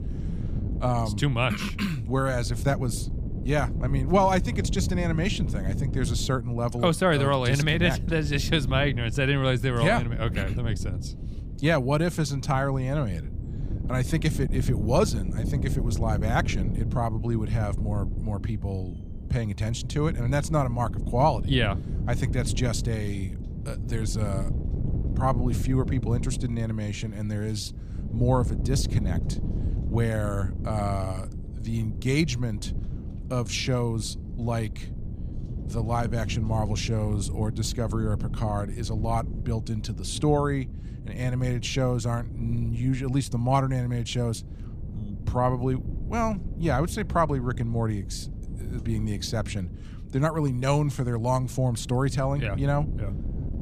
Um, it's too much. whereas, if that was, yeah, I mean, well, I think it's just an animation thing. I think there's a certain level. of Oh, sorry, of, they're of all disconnect. animated. that just shows my ignorance. I didn't realize they were all yeah. animated. Okay, that makes sense. Yeah, what if is entirely animated? And I think if it if it wasn't, I think if it was live action, it probably would have more more people paying attention to it. I and mean, that's not a mark of quality. Yeah, I think that's just a uh, there's a probably fewer people interested in animation, and there is more of a disconnect. Where uh, the engagement of shows like the live-action Marvel shows or Discovery or Picard is a lot built into the story, and animated shows aren't usually—at least the modern animated shows—probably. Well, yeah, I would say probably Rick and Morty ex- being the exception. They're not really known for their long-form storytelling, yeah. you know. Yeah.